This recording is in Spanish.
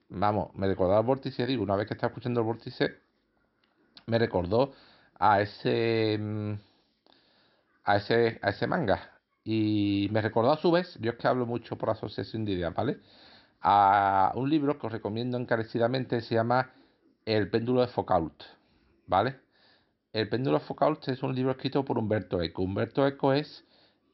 me recordó Vamos, me recordó al digo Una vez que estaba escuchando el vórtice Me recordó a ese, a ese A ese manga Y me recordó a su vez Yo es que hablo mucho por asociación de ideas Vale a un libro que os recomiendo encarecidamente se llama el péndulo de Foucault vale el péndulo de Foucault es un libro escrito por Humberto Eco Humberto Eco es